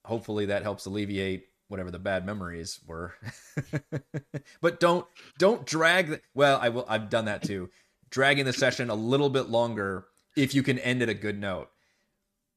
hopefully that helps alleviate. Whatever the bad memories were, but don't don't drag. The, well, I will. I've done that too. Dragging the session a little bit longer if you can end it a good note,